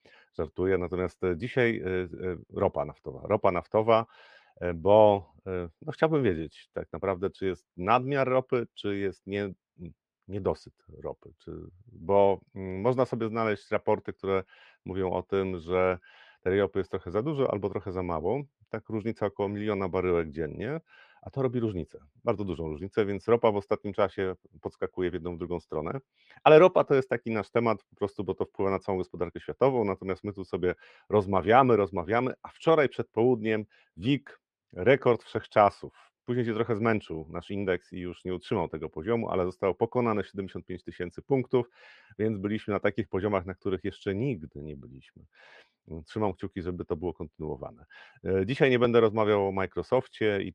żartuję. Natomiast dzisiaj ropa naftowa, ropa naftowa, bo no chciałbym wiedzieć tak naprawdę, czy jest nadmiar ropy, czy jest nie. Niedosyt ropy, czy, bo można sobie znaleźć raporty, które mówią o tym, że tej ropy jest trochę za dużo albo trochę za mało, tak różnica około miliona baryłek dziennie, a to robi różnicę, bardzo dużą różnicę, więc ropa w ostatnim czasie podskakuje w jedną, w drugą stronę. Ale ropa to jest taki nasz temat, po prostu, bo to wpływa na całą gospodarkę światową. Natomiast my tu sobie rozmawiamy, rozmawiamy, a wczoraj przed południem WIG, rekord wszechczasów. Później się trochę zmęczył nasz indeks i już nie utrzymał tego poziomu, ale zostało pokonane 75 tysięcy punktów, więc byliśmy na takich poziomach, na których jeszcze nigdy nie byliśmy. Trzymam kciuki, żeby to było kontynuowane. Dzisiaj nie będę rozmawiał o Microsoftie i